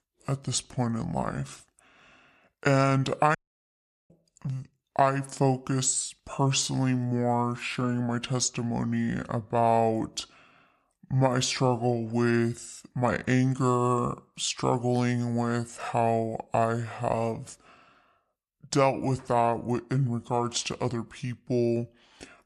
at this point in life, and I focus personally more sharing my testimony about my struggle with my anger, struggling with how I have dealt with that w- in regards to other people.